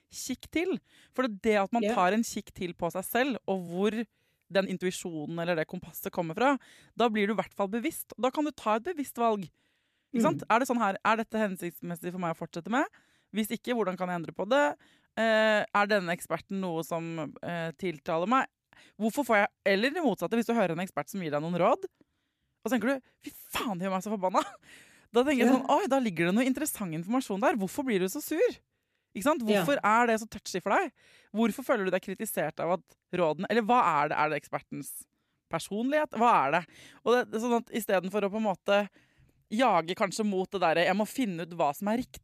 kikk til. For det, det at man tar en kikk til på seg selv og hvor den intuisjonen eller det kompasset kommer fra, da blir du i hvert fall bevisst, og da kan du ta et bevisst valg. Ikke sant? Mm. Er, det sånn her, er dette hensiktsmessig for meg å fortsette med? Hvis ikke, hvordan kan jeg endre på det? Er denne eksperten noe som tiltaler meg? Hvorfor får jeg eller de motsatte hvis du hører en ekspert som gir deg noen råd? og så så tenker du, «Fy faen, jeg gjør meg forbanna!» Da tenker yeah. jeg sånn, oi, da ligger det noe interessant informasjon der. Hvorfor blir du så sur? Ikke sant? Hvorfor yeah. er det så touchy for deg? Hvorfor føler du deg kritisert av at råden, Eller hva er det? Er det ekspertens personlighet? Hva er det? Og det er sånn at Istedenfor å på en måte jage kanskje mot det derre 'Jeg må finne ut hva som er